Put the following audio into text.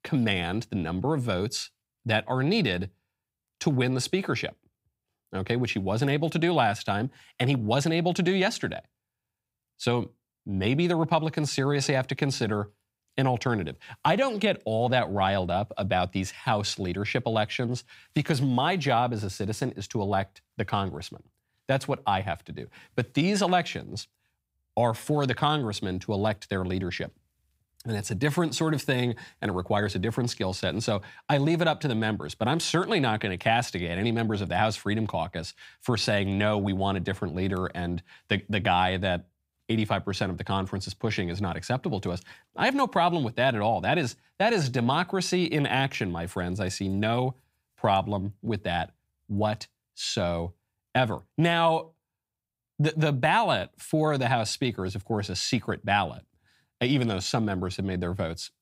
command the number of votes that are needed to win the speakership, okay, which he wasn't able to do last time and he wasn't able to do yesterday. So maybe the Republicans seriously have to consider, an alternative. I don't get all that riled up about these House leadership elections because my job as a citizen is to elect the congressman. That's what I have to do. But these elections are for the congressman to elect their leadership. And it's a different sort of thing, and it requires a different skill set. And so I leave it up to the members. But I'm certainly not gonna castigate any members of the House Freedom Caucus for saying, no, we want a different leader and the, the guy that 85% of the conference is pushing is not acceptable to us. I have no problem with that at all. That is that is democracy in action, my friends. I see no problem with that whatsoever. Now, the the ballot for the House Speaker is, of course, a secret ballot, even though some members have made their votes